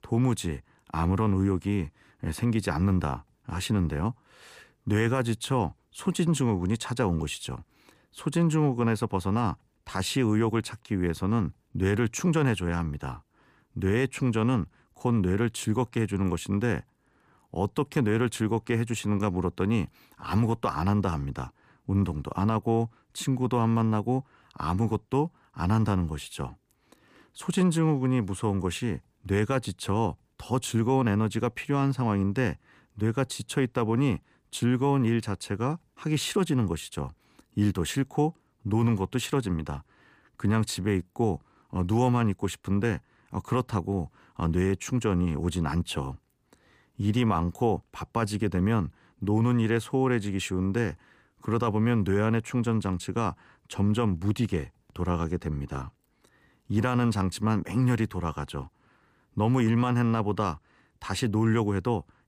도무지 아무런 의욕이 생기지 않는다 하시는데요. 뇌가 지쳐 소진 증후군이 찾아온 것이죠. 소진증후군에서 벗어나 다시 의욕을 찾기 위해서는 뇌를 충전해 줘야 합니다. 뇌의 충전은 곧 뇌를 즐겁게 해주는 것인데 어떻게 뇌를 즐겁게 해주시는가 물었더니 아무것도 안 한다 합니다. 운동도 안 하고 친구도 안 만나고 아무 것도 안 한다는 것이죠. 소진증후군이 무서운 것이 뇌가 지쳐 더 즐거운 에너지가 필요한 상황인데 뇌가 지쳐 있다 보니 즐거운 일 자체가 하기 싫어지는 것이죠. 일도 싫고 노는 것도 싫어집니다. 그냥 집에 있고 누워만 있고 싶은데 그렇다고 뇌에 충전이 오진 않죠. 일이 많고 바빠지게 되면 노는 일에 소홀해지기 쉬운데 그러다 보면 뇌 안의 충전 장치가 점점 무디게 돌아가게 됩니다. 일하는 장치만 맹렬히 돌아가죠. 너무 일만 했나 보다 다시 놀려고 해도